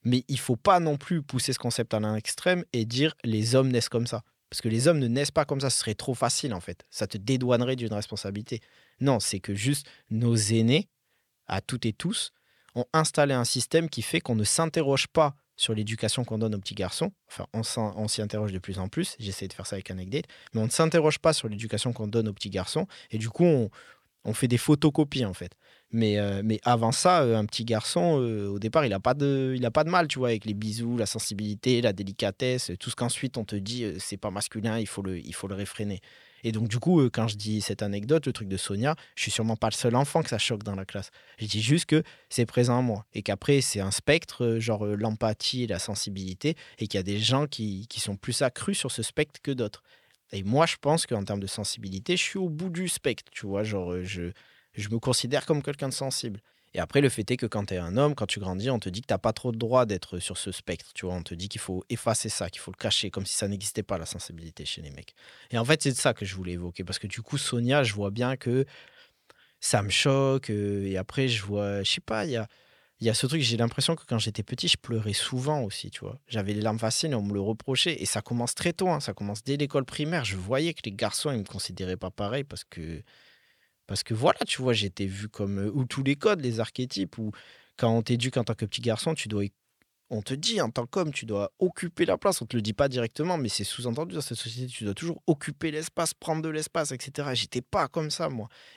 Mais il faut pas non plus pousser ce concept à l'extrême et dire les hommes naissent comme ça, parce que les hommes ne naissent pas comme ça, ce serait trop facile en fait, ça te dédouanerait d'une responsabilité. Non, c'est que juste nos aînés à toutes et tous ont installé un système qui fait qu'on ne s'interroge pas sur l'éducation qu'on donne aux petits garçons. Enfin, on s'y interroge de plus en plus. J'essaie de faire ça avec un anecdote, mais on ne s'interroge pas sur l'éducation qu'on donne aux petits garçons et du coup on on fait des photocopies en fait. Mais, euh, mais avant ça, euh, un petit garçon, euh, au départ, il n'a pas, pas de mal, tu vois, avec les bisous, la sensibilité, la délicatesse, tout ce qu'ensuite on te dit, euh, c'est pas masculin, il faut, le, il faut le réfréner. Et donc du coup, euh, quand je dis cette anecdote, le truc de Sonia, je ne suis sûrement pas le seul enfant que ça choque dans la classe. Je dis juste que c'est présent à moi. Et qu'après, c'est un spectre, euh, genre euh, l'empathie, la sensibilité, et qu'il y a des gens qui, qui sont plus accrus sur ce spectre que d'autres. Et moi, je pense qu'en termes de sensibilité, je suis au bout du spectre, tu vois, genre je, je me considère comme quelqu'un de sensible. Et après, le fait est que quand tu es un homme, quand tu grandis, on te dit que n'as pas trop de droit d'être sur ce spectre, tu vois, on te dit qu'il faut effacer ça, qu'il faut le cacher, comme si ça n'existait pas la sensibilité chez les mecs. Et en fait, c'est de ça que je voulais évoquer, parce que du coup, Sonia, je vois bien que ça me choque, et après je vois, je sais pas, il y a il y a ce truc j'ai l'impression que quand j'étais petit je pleurais souvent aussi tu vois j'avais les larmes faciles on me le reprochait et ça commence très tôt hein. ça commence dès l'école primaire je voyais que les garçons ils me considéraient pas pareil parce que parce que voilà tu vois j'étais vu comme ou tous les codes les archétypes ou quand on t'éduque en tant que petit garçon tu dois écouter on te dit, en tant qu'homme, tu dois occuper la place. On te le dit pas directement, mais c'est sous-entendu dans cette société. Tu dois toujours occuper l'espace, prendre de l'espace, etc. n'étais pas comme ça, moi.